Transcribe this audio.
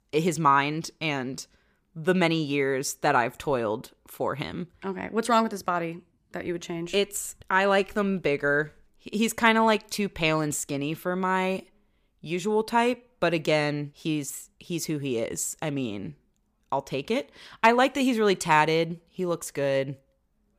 his mind and the many years that I've toiled for him. Okay. What's wrong with his body that you would change? It's I like them bigger he's kind of like too pale and skinny for my usual type but again he's he's who he is i mean i'll take it i like that he's really tatted he looks good